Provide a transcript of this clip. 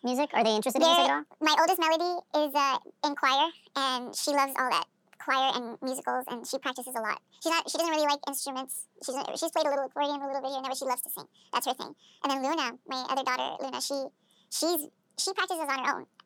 music are they interested They're, in music at all my oldest melody is uh, in choir and she loves all that choir and musicals and she practices a lot she's not she doesn't really like instruments she doesn't, she's played a little accordion a little video and that but she loves to sing that's her thing and then luna my other daughter luna she she's she practices on her own